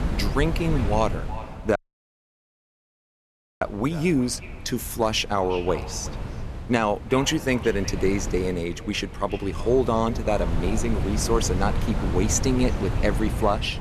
drinking water that we use to flush our waste. Now, don't you think that in today's day and age, we should probably hold on to that amazing resource and not keep wasting it with every flush?